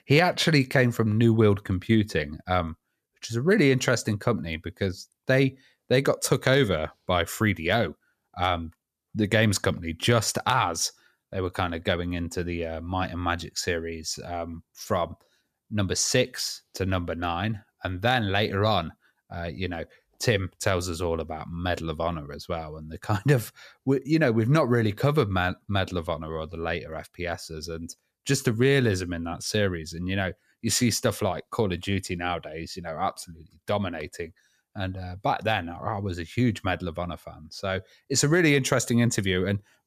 he actually came from New World Computing, um, which is a really interesting company because they. They got took over by Free Do, um, the games company, just as they were kind of going into the uh, Might and Magic series um from number six to number nine, and then later on, uh, you know, Tim tells us all about Medal of Honor as well, and the kind of you know we've not really covered Ma- Medal of Honor or the later FPSs and just the realism in that series, and you know, you see stuff like Call of Duty nowadays, you know, absolutely dominating. And uh, back then I was a huge Medal of Honor fan. So it's a really interesting interview and